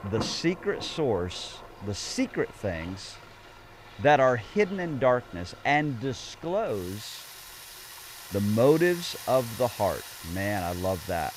the secret source, the secret things. That are hidden in darkness and disclose the motives of the heart. Man, I love that.